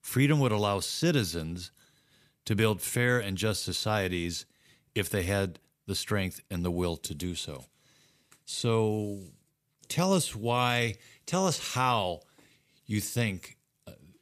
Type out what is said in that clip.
Freedom would allow citizens to build fair and just societies if they had the strength and the will to do so. So tell us why, tell us how you think